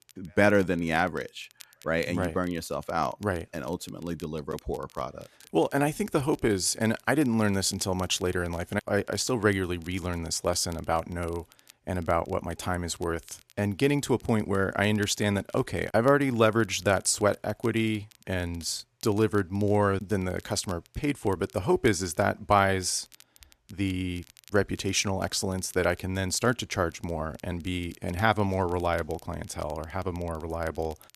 better than the average. Right, and right. you burn yourself out, right, and ultimately deliver a poorer product. Well, and I think the hope is, and I didn't learn this until much later in life, and I, I still regularly relearn this lesson about no, and about what my time is worth, and getting to a point where I understand that okay, I've already leveraged that sweat equity and delivered more than the customer paid for, but the hope is is that buys the reputational excellence that i can then start to charge more and be and have a more reliable clientele or have a more reliable